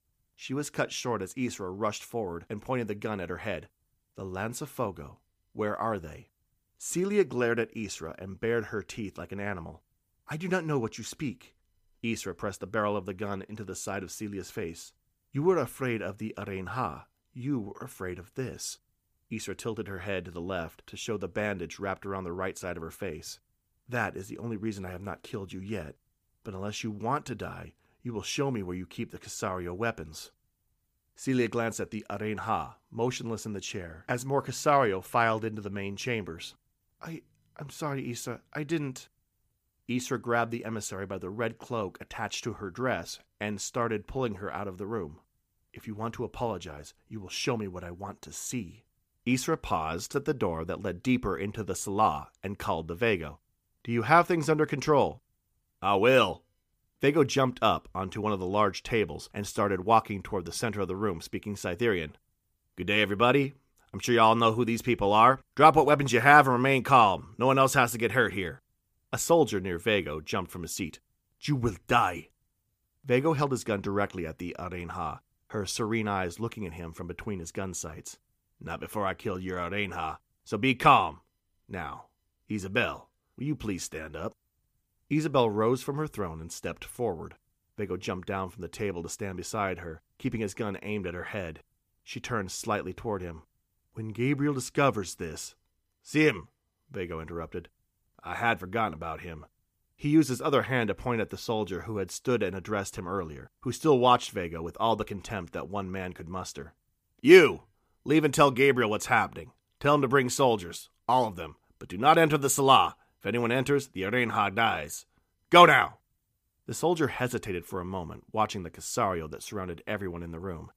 She was cut short as Isra rushed forward and pointed the gun at her head. The Lance of Fogo, Where are they? Celia glared at Isra and bared her teeth like an animal. I do not know what you speak. Isra pressed the barrel of the gun into the side of Celia's face. You were afraid of the Arenha. You were afraid of this. Isra tilted her head to the left to show the bandage wrapped around the right side of her face. That is the only reason I have not killed you yet. But unless you want to die, you will show me where you keep the Casario weapons. Celia glanced at the Arenha, motionless in the chair, as more Casario filed into the main chambers. I, I'm sorry, Issa. I didn't. Isra grabbed the emissary by the red cloak attached to her dress and started pulling her out of the room. If you want to apologize, you will show me what I want to see. Isra paused at the door that led deeper into the sala and called to Vago. Do you have things under control? I will. Vago jumped up onto one of the large tables and started walking toward the center of the room, speaking Scytherian. Good day, everybody. I'm sure you all know who these people are. Drop what weapons you have and remain calm. No one else has to get hurt here. A soldier near Vago jumped from his seat. You will die. Vago held his gun directly at the Arenha. Her serene eyes looking at him from between his gun sights. Not before I kill your Arenha. So be calm. Now, Isabel, will you please stand up? Isabel rose from her throne and stepped forward. Vago jumped down from the table to stand beside her, keeping his gun aimed at her head. She turned slightly toward him. When Gabriel discovers this, Sim, Vago interrupted. I had forgotten about him. He used his other hand to point at the soldier who had stood and addressed him earlier, who still watched Vago with all the contempt that one man could muster. You, leave and tell Gabriel what's happening. Tell him to bring soldiers, all of them, but do not enter the sala. If anyone enters, the arena dies. Go now. The soldier hesitated for a moment, watching the casario that surrounded everyone in the room.